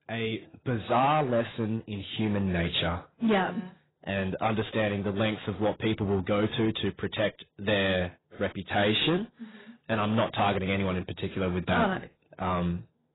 a bizarre lesson in human nature yeah and understanding the lengths of what people will go to to protect their reputation mm-hmm. and I'm not targeting anyone in particular with that um,